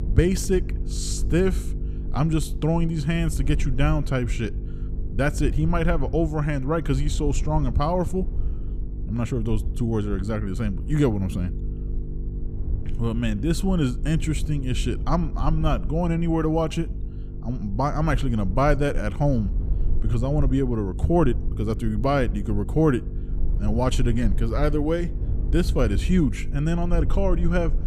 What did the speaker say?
basic stiff. I'm just throwing these hands to get you down, type shit. That's it. He might have an overhand right because he's so strong and powerful. I'm not sure if those two words are exactly the same, but you get what I'm saying. Well, man, this one is interesting as shit. I'm I'm not going anywhere to watch it. I'm buy, I'm actually going to buy that at home because I want to be able to record it because after you buy it, you can record it and watch it again because either way, this fight is huge. And then on that card, you have.